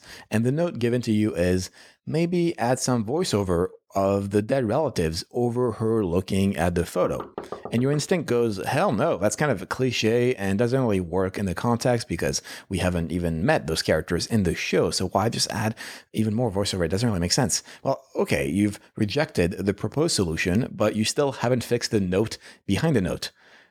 and the note given to you is maybe add some voiceover. Of the dead relatives over her looking at the photo. And your instinct goes, hell no, that's kind of a cliche and doesn't really work in the context because we haven't even met those characters in the show. So why just add even more voiceover? It doesn't really make sense. Well, okay, you've rejected the proposed solution, but you still haven't fixed the note behind the note.